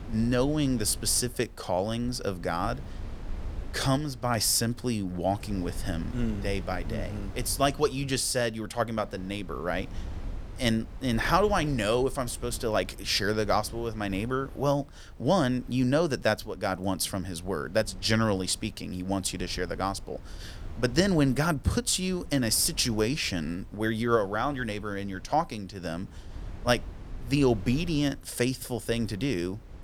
knowing the specific callings of god comes by simply walking with him mm. day by day mm-hmm. it's like what you just said you were talking about the neighbor right and, and how do I know if I'm supposed to like share the gospel with my neighbor? Well, one, you know that that's what God wants from his word. That's generally speaking, he wants you to share the gospel. But then when God puts you in a situation where you're around your neighbor and you're talking to them, like the obedient, faithful thing to do